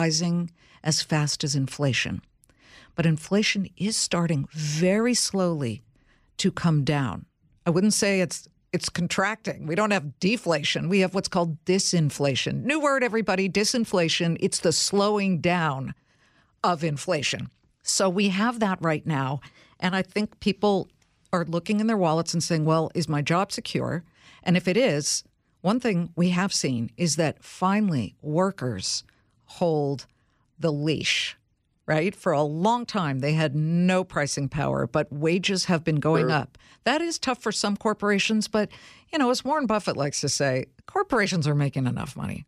as fast as inflation. But inflation is starting very slowly to come down. I wouldn't say it's, it's contracting. We don't have deflation, we have what's called disinflation. New word, everybody disinflation. It's the slowing down of inflation so we have that right now and i think people are looking in their wallets and saying well is my job secure and if it is one thing we have seen is that finally workers hold the leash right for a long time they had no pricing power but wages have been going up that is tough for some corporations but you know as warren buffett likes to say corporations are making enough money